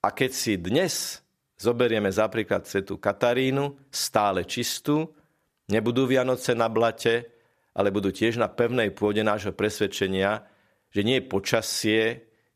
A keď si dnes zoberieme zapríklad svetu Katarínu, stále čistú, nebudú Vianoce na blate, ale budú tiež na pevnej pôde nášho presvedčenia, že nie je počasie,